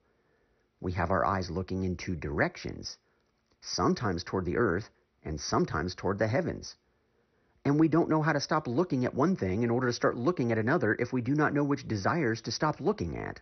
We have our eyes looking in two directions, sometimes toward the earth and sometimes toward the heavens. And we don't know how to stop looking at one thing in order to start looking at another if we do not know which desires to stop looking at.